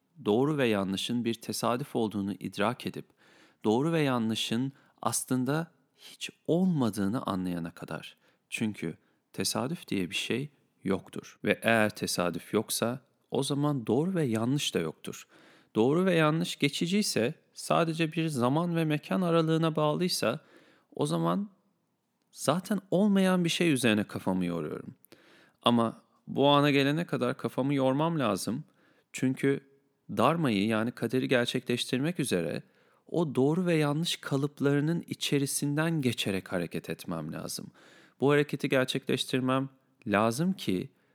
doğru ve yanlışın bir tesadüf olduğunu idrak edip Doğru ve yanlışın aslında hiç olmadığını anlayana kadar. Çünkü tesadüf diye bir şey yoktur ve eğer tesadüf yoksa o zaman doğru ve yanlış da yoktur. Doğru ve yanlış geçiciyse, sadece bir zaman ve mekan aralığına bağlıysa o zaman zaten olmayan bir şey üzerine kafamı yoruyorum. Ama bu ana gelene kadar kafamı yormam lazım. Çünkü darmayı yani kaderi gerçekleştirmek üzere o doğru ve yanlış kalıplarının içerisinden geçerek hareket etmem lazım. Bu hareketi gerçekleştirmem lazım ki